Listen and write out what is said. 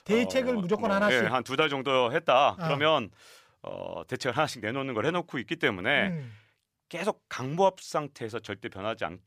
대책을 어, 무조건 어, 하나씩. 네, 한두달 정도 했다. 그러면 아. 어, 대책을 하나씩 내놓는 걸 해놓고 있기 때문에 음. 계속 강보합 상태에서 절대 변하지